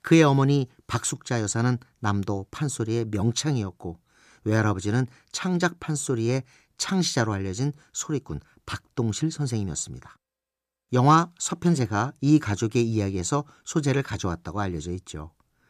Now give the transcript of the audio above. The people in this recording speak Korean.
그의 어머니 박숙자 여사는 남도 판소리의 명창이었고 외할아버지는 창작 판소리의 창시자로 알려진 소리꾼 박동실 선생님이었습니다. 영화 서편제가 이 가족의 이야기에서 소재를 가져왔다고 알려져 있죠.